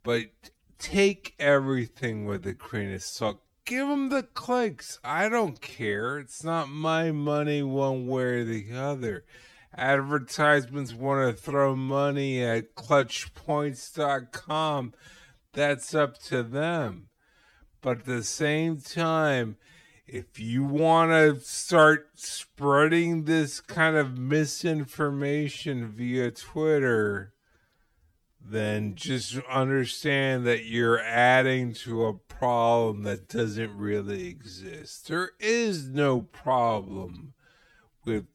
But take everything with a grain of salt. Give them the clicks. I don't care. It's not my money one way or the other. Advertisements want to throw money at clutchpoints.com. That's up to them. But at the same time, if you want to start spreading this kind of misinformation via Twitter, then just understand that you're adding to a problem that doesn't really exist. There is no problem with